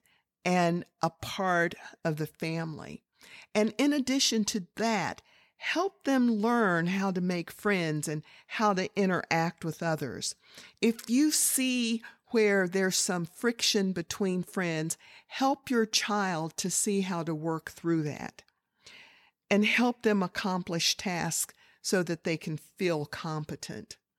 and a part of the family. And in addition to that, help them learn how to make friends and how to interact with others. If you see where there's some friction between friends, help your child to see how to work through that and help them accomplish tasks so that they can feel competent.